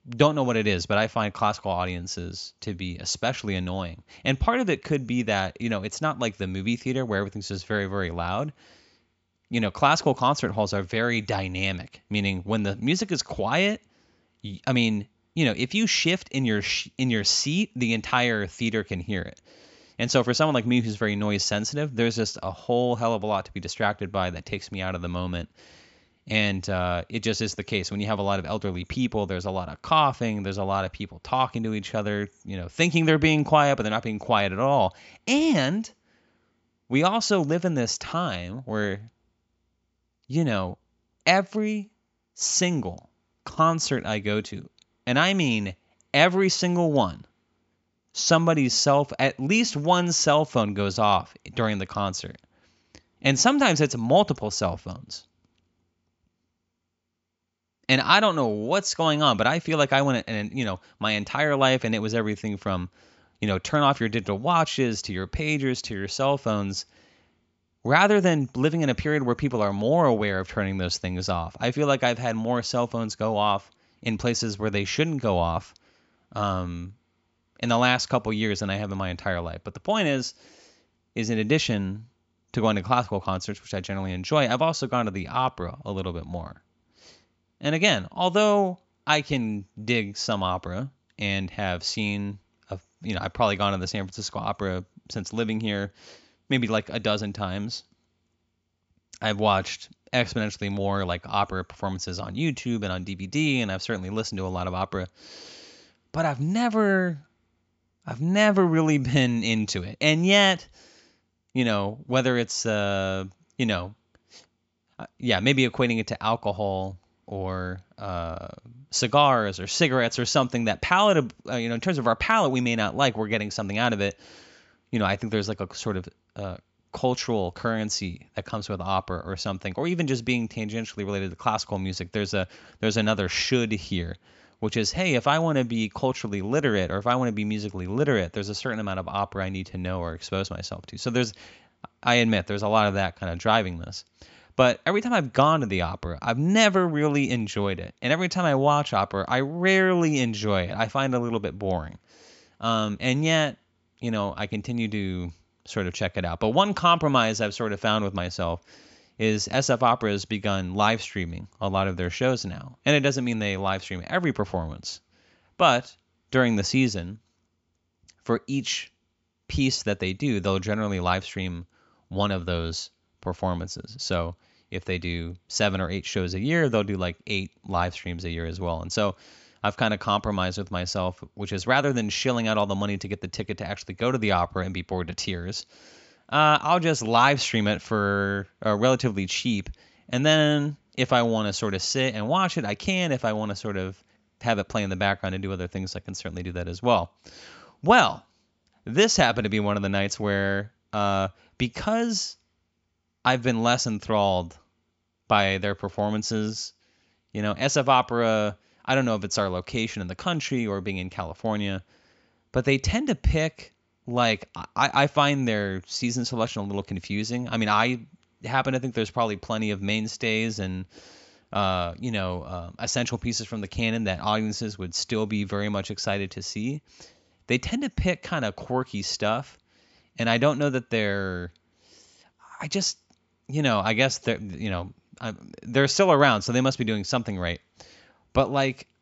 don't know what it is, but I find classical audiences to be especially annoying. And part of it could be that, you know, it's not like the movie theater where everything's just very, very loud you know classical concert halls are very dynamic meaning when the music is quiet i mean you know if you shift in your sh- in your seat the entire theater can hear it and so for someone like me who's very noise sensitive there's just a whole hell of a lot to be distracted by that takes me out of the moment and uh, it just is the case when you have a lot of elderly people there's a lot of coughing there's a lot of people talking to each other you know thinking they're being quiet but they're not being quiet at all and we also live in this time where you know, every single concert I go to, and I mean every single one, somebody's self, at least one cell phone goes off during the concert. And sometimes it's multiple cell phones. And I don't know what's going on, but I feel like I want and you know, my entire life and it was everything from, you know, turn off your digital watches, to your pagers, to your cell phones, Rather than living in a period where people are more aware of turning those things off, I feel like I've had more cell phones go off in places where they shouldn't go off um, in the last couple years than I have in my entire life. But the point is, is in addition to going to classical concerts, which I generally enjoy, I've also gone to the opera a little bit more. And again, although I can dig some opera and have seen, a, you know, I've probably gone to the San Francisco Opera since living here. Maybe like a dozen times. I've watched exponentially more like opera performances on YouTube and on DVD, and I've certainly listened to a lot of opera, but I've never, I've never really been into it. And yet, you know, whether it's, uh, you know, uh, yeah, maybe equating it to alcohol or uh, cigars or cigarettes or something that palate, uh, you know, in terms of our palate, we may not like, we're getting something out of it. You know, I think there's like a sort of, uh, cultural currency that comes with opera or something or even just being tangentially related to classical music there's a there's another should here which is hey if i want to be culturally literate or if i want to be musically literate there's a certain amount of opera i need to know or expose myself to so there's i admit there's a lot of that kind of driving this but every time i've gone to the opera i've never really enjoyed it and every time i watch opera i rarely enjoy it i find it a little bit boring um, and yet you know i continue to Sort of check it out. But one compromise I've sort of found with myself is SF Opera has begun live streaming a lot of their shows now. And it doesn't mean they live stream every performance, but during the season, for each piece that they do, they'll generally live stream one of those performances. So if they do seven or eight shows a year, they'll do like eight live streams a year as well. And so I've kind of compromised with myself, which is rather than shilling out all the money to get the ticket to actually go to the opera and be bored to tears, uh, I'll just live stream it for uh, relatively cheap. And then if I want to sort of sit and watch it, I can. If I want to sort of have it play in the background and do other things, I can certainly do that as well. Well, this happened to be one of the nights where, uh, because I've been less enthralled by their performances, you know, SF Opera. I don't know if it's our location in the country or being in California, but they tend to pick, like, I, I find their season selection a little confusing. I mean, I happen to think there's probably plenty of mainstays and, uh, you know, uh, essential pieces from the canon that audiences would still be very much excited to see. They tend to pick kind of quirky stuff, and I don't know that they're, I just, you know, I guess they're, you know, I, they're still around, so they must be doing something right but like